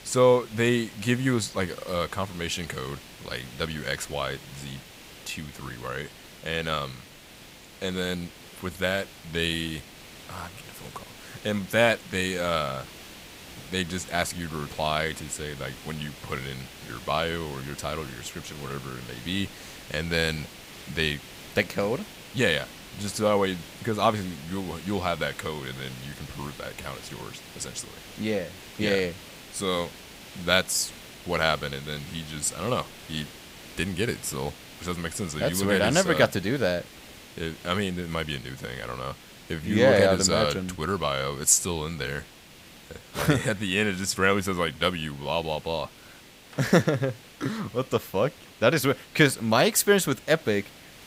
So they give you like a confirmation code, like W X Y Z right? And um, and then with that they, oh, I'm getting a phone call, and that they uh. They just ask you to reply to say like when you put it in your bio or your title or your description whatever it may be, and then they that code yeah yeah just that way because obviously you you'll have that code and then you can prove that account is yours essentially yeah. Yeah. yeah yeah so that's what happened and then he just I don't know he didn't get it so which doesn't make sense so that's you I his, never uh, got to do that it, I mean it might be a new thing I don't know if you yeah, look at I'd his uh, Twitter bio it's still in there. Like, at the end, it just randomly says like W, blah, blah, blah. what the fuck? That is because my experience with Epic,